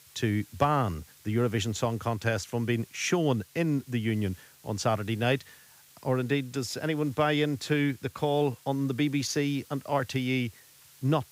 to ban the eurovision song contest from being shown in the union on saturday night? or indeed, does anyone buy into the call on the bbc and rte? Not